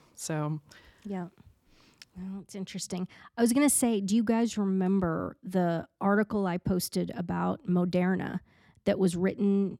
so, yeah. it's interesting. i was going to say, do you guys remember the article i posted about moderna that was written